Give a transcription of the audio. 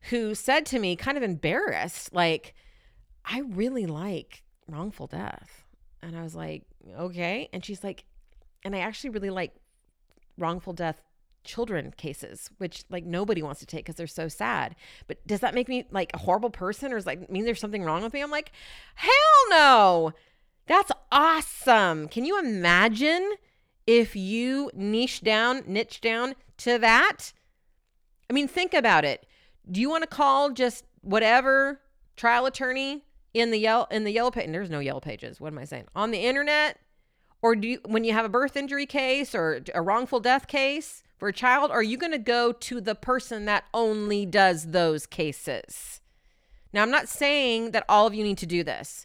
who said to me, kind of embarrassed, like, I really like wrongful death, and I was like, okay, and she's like, and I actually really like wrongful death. Children cases, which like nobody wants to take because they're so sad. But does that make me like a horrible person? Or is that, like mean there's something wrong with me? I'm like, hell no. That's awesome. Can you imagine if you niche down, niche down to that? I mean, think about it. Do you want to call just whatever trial attorney in the yellow in the yellow page? And there's no yellow pages. What am I saying? On the internet? Or do you when you have a birth injury case or a wrongful death case? for a child or are you going to go to the person that only does those cases now i'm not saying that all of you need to do this